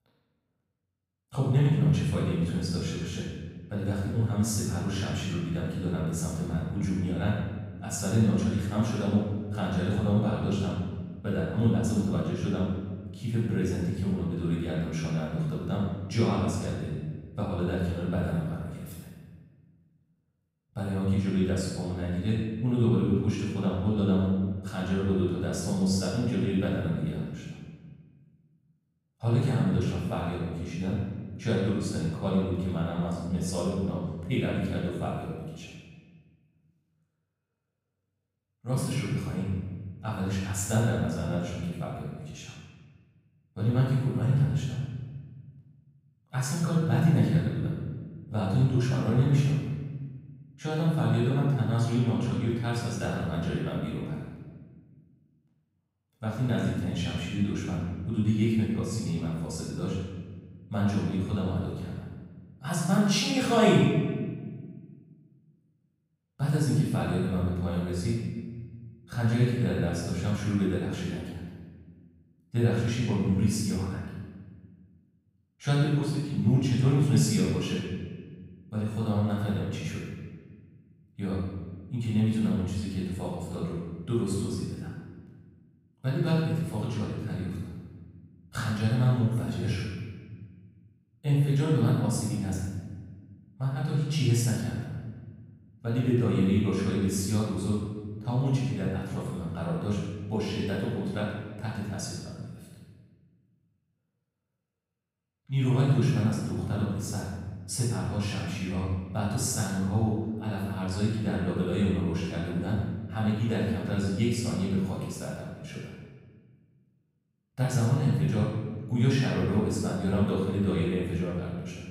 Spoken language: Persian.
خب نمیدونم چه فایده میتونست داشته باشه ولی وقتی اون همه سپر و شمشیر رو دیدم که دارن به سمت من هجوم میارن از سر ناچاری خم شدم و خنجر رو برداشتم و در همون لحظه متوجه شدم کیف برزنتی که اونو به دور گردن و شانه انداخته بودم جا عوض کرده و حالا در کنار بدنم قرار گرفته. برای آنکه جلوی دست و پامو نگیره اونو دوباره به پشت خودم هل دادم و خنجر رو با دو تا دستان مستقیم جلوی بدنم نگه داشتم. حالا که همه داشتم فریاد میکشیدن شاید درستترین کار این بود که منم از مثال اونا پیروی کرد و فریاد بکشم. راستش رو بخواین اولش اصلا در نظر نداشتم که فریاد بکشم. ولی من که گناهی نداشتم. اصلا کار بدی نکرده بودم و حتی این ها رو نمیشناختم. شاید هم فریاد من تنها از روی ناچاری و ترس از دهن و من بیرون پرید. وقتی نزدیکترین شمشیر دشمن حدود یک متر با سینه من فاصله داشت من جمله خودم رو ادا کردم از من چی میخواین؟ بعد از اینکه فریاد من به پایان رسید خنجری که در دست داشتم شروع به درخشیدن کرد درخششی با نوری سیاه رنگ شاید بپرسید که نور چطور میتونه سیاه باشه ولی خودم هم نفهمیدم چی شد یا اینکه نمیتونم اون چیزی که اتفاق افتاد رو درست توضیح بدم ولی بعد اتفاق جالب تری افتاد. خنجر من منفجر شد. انفجار به من آسیبی نزد. من حتی هیچی حس نکردم. ولی به ای با شای بسیار بزرگ تا اون که در اطراف من قرار داشت با شدت و قدرت تحت تاثیر قرار گرفت. نیروهای دشمن از دختر و پسر، سپرها، شمشیرها و حتی سنگها و علف که در لابلای اونا روش کرده بودند همگی در کمتر از یک ثانیه به خاکستر تبدیل شدند. در زمان انفجار، گویا شراره و اسفندیار هم داخل دایره انفجار قرار